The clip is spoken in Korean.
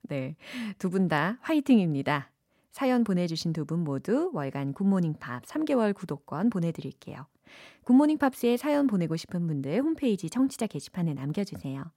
네. 두분다 화이팅입니다. 사연 보내주신 두분 모두 월간 굿모닝 밥 3개월 구독권 보내드릴게요. 굿모닝 팝스에 사연 보내고 싶은 분들 홈페이지 청취자 게시판에 남겨주세요.